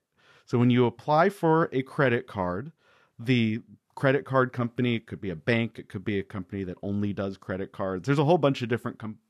So when you apply for a credit card, the credit card company it could be a bank, it could be a company that only does credit cards. There's a whole bunch of different com-